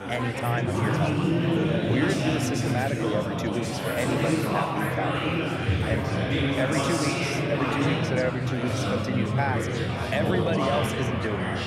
anytime. I'm here to help. Well, you're going to do this systematically every two weeks for anybody in that B category. And every two weeks, every two weeks, and every two weeks continue to pass. Everybody else isn't doing that.